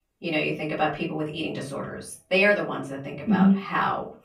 You know, you think about people with eating disorders, they are the ones that think about mm-hmm. how